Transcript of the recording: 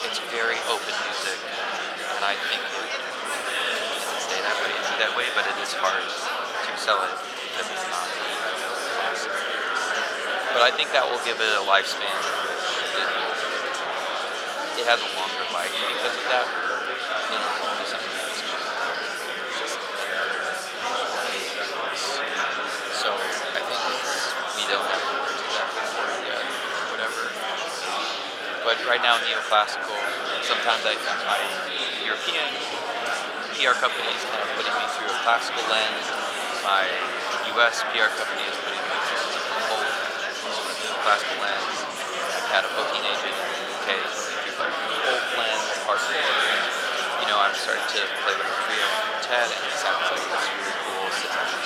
It's very open music, and I think it can stay that way and be that way, but it is hard to sell it because it's not like classic this. But I think that will give it a lifespan in which it will, it has a longer life because of that and won't be something that just comes and goes because it's just another blanket this. So, I think it's we don't have the words exactly for it yet, or whatever, maybe. But right now, neoclassical, sometimes I, my European PR company is kind of putting me through a classical lens. My US PR company is putting me through like a folk sort of neoclassical lens. I've had a booking agent in the UK put me through like a folk lens, hardcore. And, you know, I'm starting to play with a trio, a quartet, and it sounds like this really cool cinematic